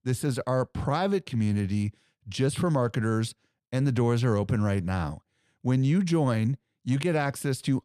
This is our private community just for marketers, and the doors are open right now. When you join, you get access to